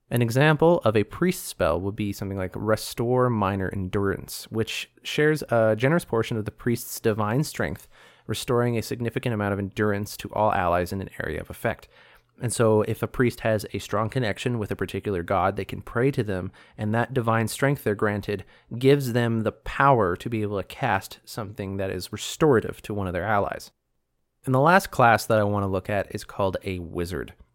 An example of a priest spell would be something like Restore Minor Endurance, which shares a generous portion of the priest's divine strength, restoring a significant amount of endurance to all allies in an area of effect. And so, if a priest has a strong connection with a particular god, they can pray to them, and that divine strength they're granted gives them the power to be able to cast something that is restorative to one of their allies. And the last class that I want to look at is called a wizard.